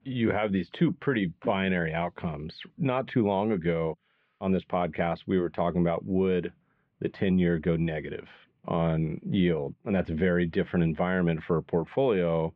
you have these two pretty binary outcomes. Not too long ago on this podcast, we were talking about would the 10 year go negative on yield? And that's a very different environment for a portfolio